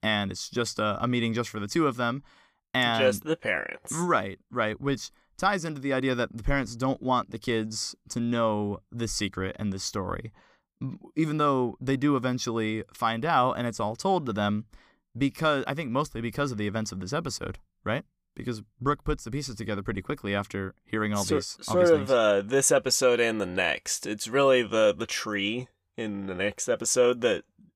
and it's just a, a meeting just for the two of them, and just the parents right. right. Which ties into the idea that the parents don't want the kids to know the secret and the story, even though they do eventually find out and it's all told to them because I think mostly because of the events of this episode, right? Because Brooke puts the pieces together pretty quickly after hearing all so, this sort all these of uh, this episode and the next. It's really the the tree in the next episode that